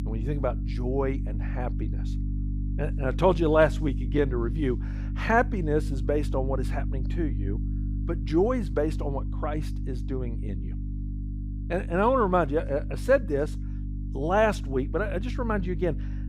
And when you think about joy and happiness. And I told you last week again to review. Happiness is based on what is happening to you, but joy is based on what Christ is doing in you. And, and I want to remind you, I said this last week, but I just remind you again.